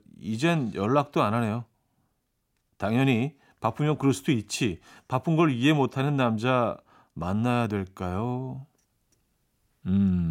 이젠 연락도 안 하네요. 당연히 바쁘면 그럴 수도 있지. 바쁜 걸 이해 못하는 남자 만나야 될까요? 음,